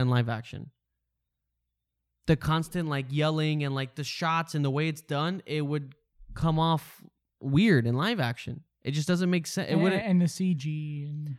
in live action. The constant like yelling and like the shots and the way it's done, it would come off weird in live action. It just doesn't make sense. And, and the CG. And-